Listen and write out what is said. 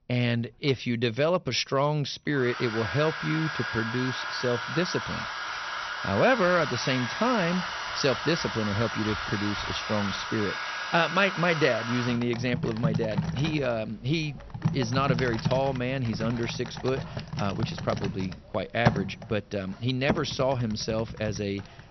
and if you develop a strong spirit it will help you to produce self-discipline however at the same time self-discipline will help you to produce a strong spirit uh, my, my dad using the example of my dad he um, he is not a very tall man he's under six foot. Uh, which is probably quite average, but um, he never saw himself as a